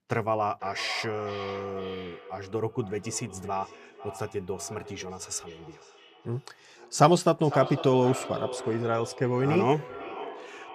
trvala až, e, až do roku 2002, v podstate do smrti Žona Hm. Samostatnou kapitolou sú arabsko-izraelské vojny. Ano.